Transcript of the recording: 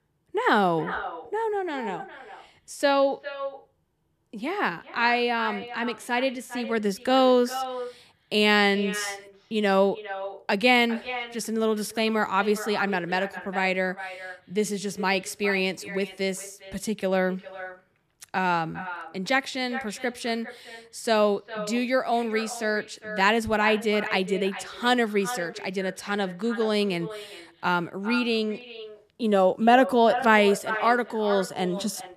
No. No, no, no, no. So yeah, I um I'm excited to see where this goes and you know, again, just a little disclaimer. Obviously, I'm not a medical provider. This is just my experience with this particular um, injection prescription. So, do your own research. That is what I did. I did a ton of research, I did a ton of Googling and um, reading, you know, medical advice and articles and just